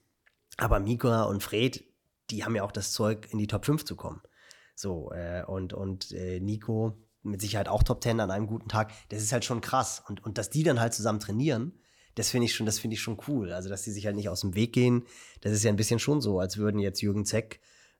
Aber Mika und Fred, die haben ja auch das Zeug, in die Top 5 zu kommen. So, äh, und, und äh, Nico mit Sicherheit auch Top 10 an einem guten Tag. Das ist halt schon krass. Und, und dass die dann halt zusammen trainieren, das finde ich, find ich schon cool. Also, dass die sich halt nicht aus dem Weg gehen, das ist ja ein bisschen schon so, als würden jetzt Jürgen Zeck.